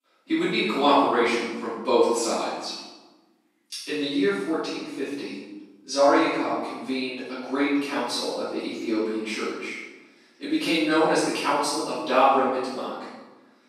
He would need cooperation from both sides. In the year 1450, Zarayakov convened a great council of the Ethiopian church. It became known as the Council of Dabra Mitmak.